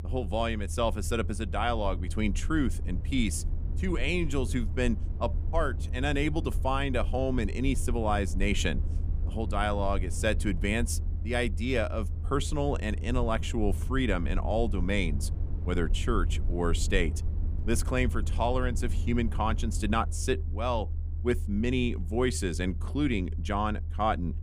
The whole volume itself is set up as a dialogue between truth and peace, two angels who've been apart and unable to find a home in any civilized nation. The whole dialogue is set to advance. The idea of personal and intellectual freedom in all domains, whether church or state. This claim for tolerance of human conscience did not sit well with many voices, including John Cotton,